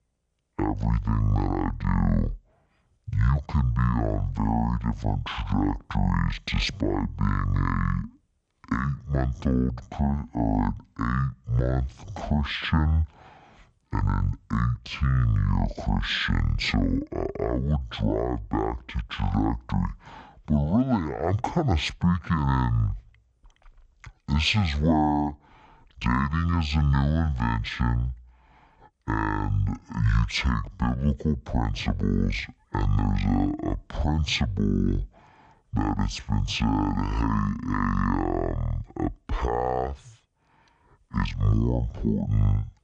everything that I do. You can be on very different trajectories despite being a 8-month old or an 8-month Christian and an 18-year Christian. So I would drive back to trajectory. But really, I'm kind of speaking in this is where dating is a new invention. And you take biblical principles, and there's a, a principle that it's been said hey, a, um, a path is more important